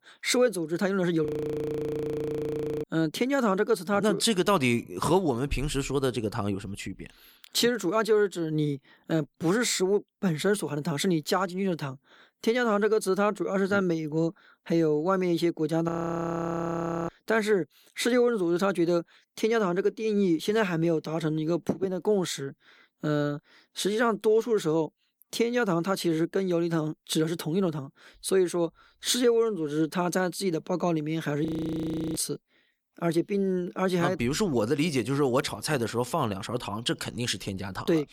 ”。世卫组织他用的是“有、呃，“添加糖”这个词，它那这个到底和我们平时说的这个糖有什么区别？其实主要就是指你，嗯、呃，不是食物本身所含的糖，是你加进去的糖。“添加糖”这个词，它主要是在美国还有外面一些国家，它。但是世界卫生组织它觉得“添加糖”这个定义现在还没有达成一个普遍的共识。嗯、呃，实际上多数的时候。添加糖，它其实跟游离糖指的是同一种糖，所以说世界卫生组织它在自己的报告里面还是词，而且并而且还，比如说我的理解就是我炒菜的时候放两勺糖，这肯定是添加糖、啊，对